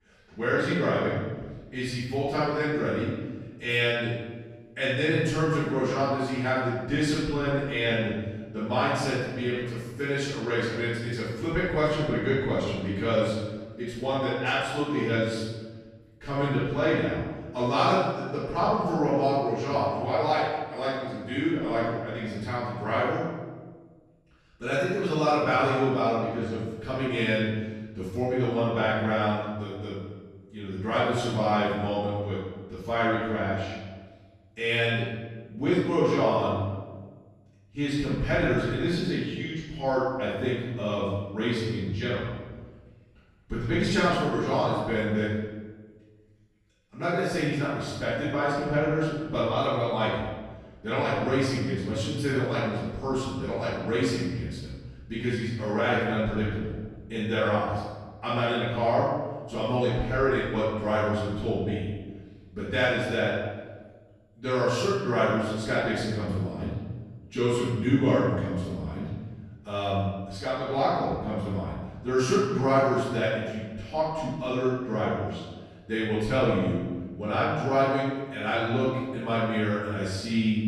where is he driving? Is he full time with Andretti? And and then, in terms of Grosjean, does he have the discipline and the mindset to be able to finish a race? I mean, it's, it's a flippant question, but a good question because it's one that absolutely has come into play now a lot of the problem for Ramon Grosjean who I like I like him as a dude I like him I think he's a talented driver but I think there was a lot of ballyhoo about him because of coming in the formula 1 background the the you know the drive to survive moment with the fiery crash and with Grosjean his competitors and this is a huge part I think of racing in general but the biggest challenge for Grosjean has been that i'm not going to say he's not respected by his competitors but a lot of them don't like him they don't like racing against him i shouldn't say they don't like him as a person they don't like racing against him because he's erratic and unpredictable in their eyes i'm not in a car so i'm only parroting what drivers have told me but that is that there are certain drivers scott dixon comes to mind joseph newgarden comes to mind um, scott mclaughlin comes to mind there are certain drivers that if you talk to other drivers they will tell you when I'm driving, and I look in my mirror and I see